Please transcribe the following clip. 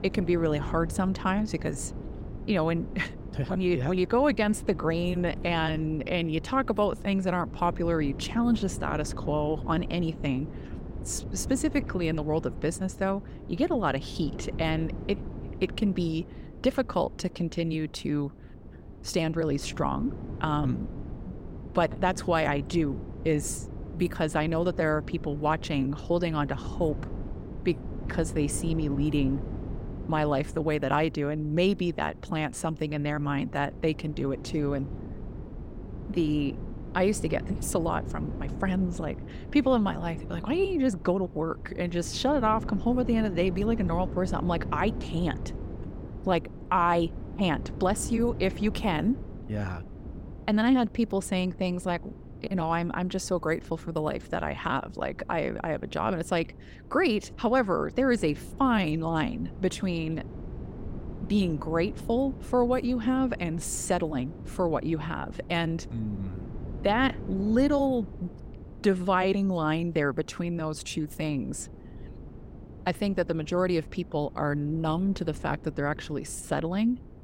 it can be really hard sometimes because you know, when, yeah, when you yeah. when you go against the grain and and you talk about things that aren't popular, you challenge the status quo on anything. S- specifically in the world of business, though, you get a lot of heat, and it it can be difficult to continue to stand really strong. Um, mm-hmm. But that's why I do is because I know that there are people watching, holding on to hope because they see me leading. My life the way that I do, and maybe that plants something in their mind that they can do it too. And the I used to get this a lot from my friends, like people in my life, they'd be like, Why don't you just go to work and just shut it off, come home at the end of the day, be like a normal person? I'm like, I can't, like, I can't bless you if you can. Yeah. And then I had people saying things like, you know i'm i'm just so grateful for the life that i have like i i have a job and it's like great however there is a fine line between being grateful for what you have and settling for what you have and mm-hmm. that little dividing line there between those two things i think that the majority of people are numb to the fact that they're actually settling